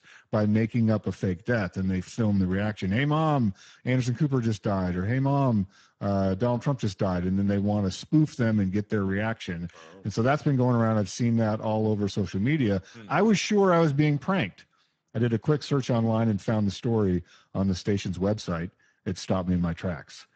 by making up a fake death and they film the reaction hey mom anderson cooper just died or hey mom uh, donald trump just died and then they want to spoof them and get their reaction oh. and so that's been going around i've seen that all over social media mm-hmm. i was sure i was being pranked I did a quick search online and found the story on the station's website. It stopped me in my tracks.